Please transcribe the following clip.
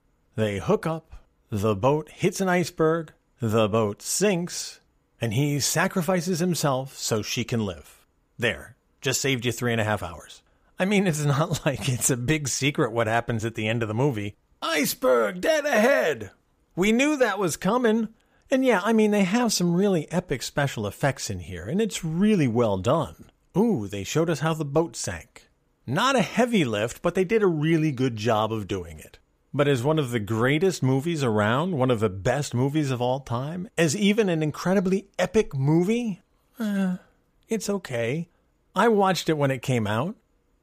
They hook up, the boat hits an iceberg, the boat sinks, and he sacrifices himself so she can live. There, just saved you three and a half hours. I mean, it's not like it's a big secret what happens at the end of the movie. Iceberg dead ahead! We knew that was coming! And yeah, I mean, they have some really epic special effects in here, and it's really well done. Ooh, they showed us how the boat sank. Not a heavy lift, but they did a really good job of doing it. But as one of the greatest movies around, one of the best movies of all time? As even an incredibly epic movie? Uh, it's okay. I watched it when it came out.